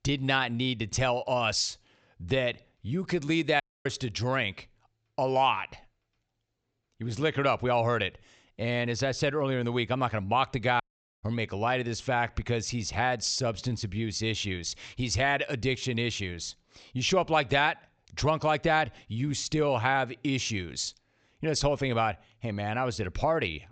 did not need to tell us that you could lead that horse to drink a lot. He was liquored up. We all heard it. And as I said earlier in the week, I'm not gonna mock the guy or make light of this fact because he's had substance abuse issues. He's had addiction issues. You show up like that, drunk like that, you still have issues. You know, this whole thing about, hey man, I was at a party.